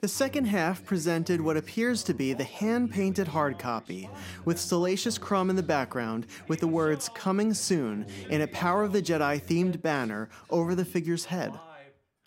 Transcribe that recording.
second half presented what appears to be the hand painted hard copy, with salacious crumb in the background with the words coming soon in a power of the Jedi themed banner over the figure's head.